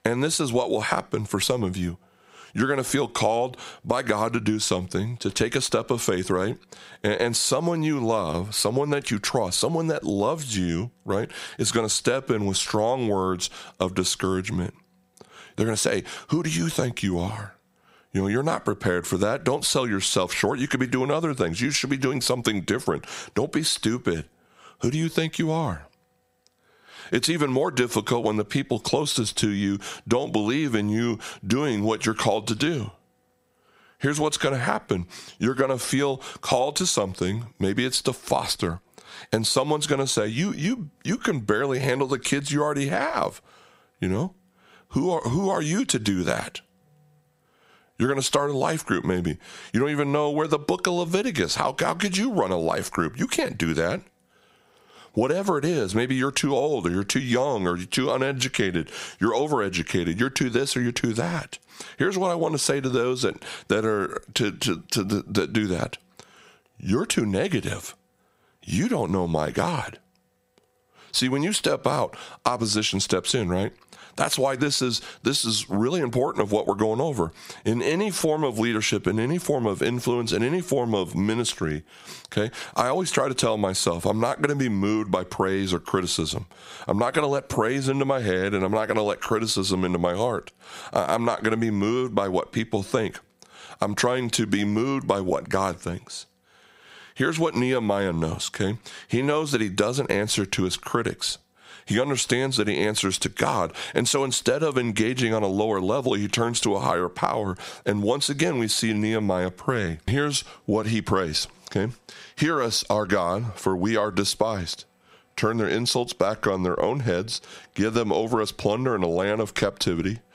And this is what will happen for some of you. You're going to feel called by God to do something, to take a step of faith, right? And someone you love, someone that you trust, someone that loves you, right, is going to step in with strong words of discouragement. They're going to say, who do you think you are? You know, you're not prepared for that. Don't sell yourself short. You could be doing other things. You should be doing something different. Don't be stupid. Who do you think you are? It's even more difficult when the people closest to you don't believe in you doing what you're called to do. Here's what's going to happen. You're going to feel called to something. Maybe it's to foster. And someone's going to say, "You you you can barely handle the kids you already have." You know? "Who are who are you to do that?" You're going to start a life group maybe. "You don't even know where the book of Leviticus. How how could you run a life group? You can't do that." Whatever it is, maybe you're too old or you're too young or you're too uneducated. You're overeducated. You're too this or you're too that. Here's what I want to say to those that, that are to, to, to the, that do that. You're too negative. You don't know my God. See, when you step out, opposition steps in. Right. That's why this is this is really important of what we're going over in any form of leadership, in any form of influence, in any form of ministry. Okay. I always try to tell myself I'm not going to be moved by praise or criticism. I'm not going to let praise into my head, and I'm not going to let criticism into my heart i'm not going to be moved by what people think i'm trying to be moved by what god thinks here's what nehemiah knows okay he knows that he doesn't answer to his critics he understands that he answers to god and so instead of engaging on a lower level he turns to a higher power and once again we see nehemiah pray. here's what he prays okay hear us our god for we are despised turn their insults back on their own heads give them over as plunder in a land of captivity.